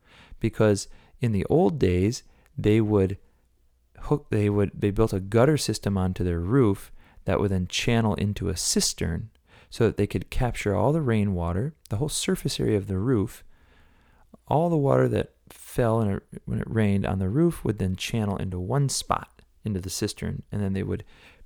Because in the old days, they would hook, they, would, they built a gutter system onto their roof. That would then channel into a cistern so that they could capture all the rainwater, the whole surface area of the roof. All the water that fell in a, when it rained on the roof would then channel into one spot, into the cistern. And then they would